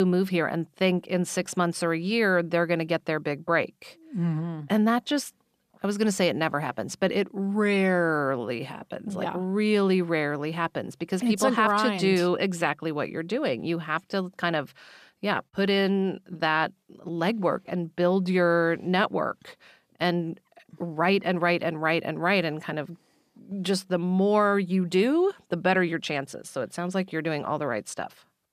move here and think in six months or a year, they're going to get their big break. Mm-hmm. And that just, I was going to say it never happens, but it rarely happens, like yeah. really rarely happens because people have grind. to do exactly what you're doing. You have to kind of, yeah, put in that legwork and build your network and write, and write and write and write and write and kind of just the more you do, the better your chances. So it sounds like you're doing all the right stuff.